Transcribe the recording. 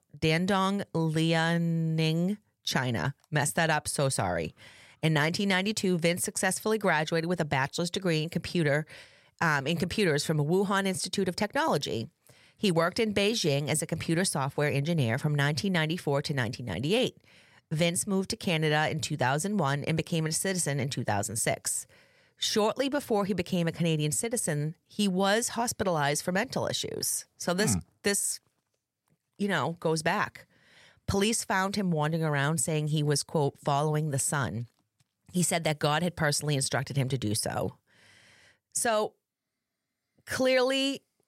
in Dan, Dandong, Liaoning, China. Messed that up. So sorry. In 1992, Vince successfully graduated with a bachelor's degree in computer um, in computers from Wuhan Institute of Technology. He worked in Beijing as a computer software engineer from 1994 to 1998. Vince moved to Canada in 2001 and became a citizen in 2006. Shortly before he became a Canadian citizen, he was hospitalized for mental issues. So this hmm. this you know goes back. Police found him wandering around saying he was quote following the sun. He said that God had personally instructed him to do so. So clearly